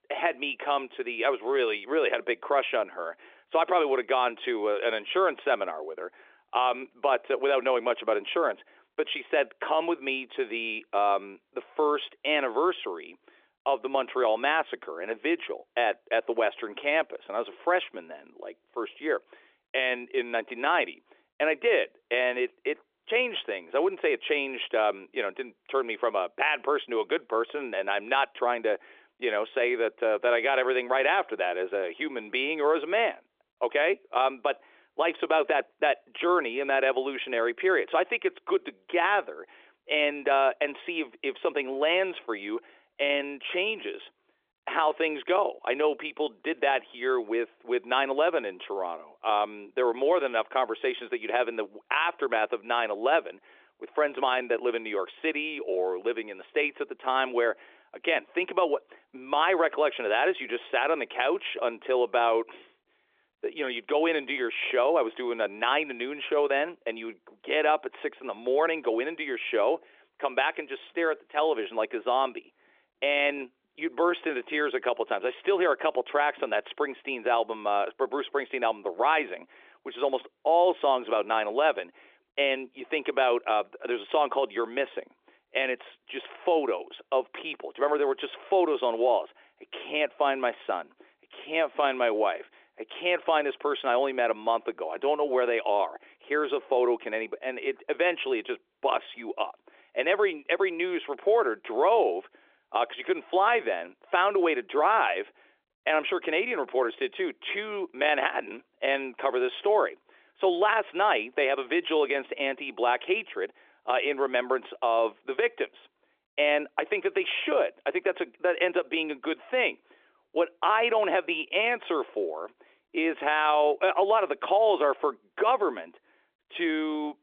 had me come to the i was really really had a big crush on her so i probably would have gone to a, an insurance seminar with her um, but uh, without knowing much about insurance, but she said, "Come with me to the um, the first anniversary of the Montreal massacre and a vigil at at the Western campus." And I was a freshman then, like first year, and in 1990. And I did, and it it changed things. I wouldn't say it changed, um, you know, it didn't turn me from a bad person to a good person. And I'm not trying to, you know, say that uh, that I got everything right after that as a human being or as a man. Okay, um, but. Life's about that that journey and that evolutionary period. So I think it's good to gather and uh, and see if, if something lands for you and changes how things go. I know people did that here with 9 11 in Toronto. Um, there were more than enough conversations that you'd have in the aftermath of 9 11 with friends of mine that live in New York City or living in the States at the time, where, again, think about what my recollection of that is you just sat on the couch until about. You know, you'd go in and do your show. I was doing a nine-noon show then, and you would get up at six in the morning, go in and do your show, come back and just stare at the television like a zombie. And you'd burst into tears a couple of times. I still hear a couple of tracks on that Springsteen's album, uh, Bruce Springsteen album The Rising, which is almost all songs about 9-11. And you think about uh, there's a song called You're Missing and it's just photos of people do you remember there were just photos on walls i can't find my son i can't find my wife i can't find this person i only met a month ago i don't know where they are here's a photo can anybody and it eventually it just busts you up and every every news reporter drove because uh, you couldn't fly then found a way to drive and i'm sure canadian reporters did too to manhattan and cover this story so last night they have a vigil against anti-black hatred uh, in remembrance of the victims, and I think that they should. I think that's a, that ends up being a good thing. What I don't have the answer for is how a lot of the calls are for government to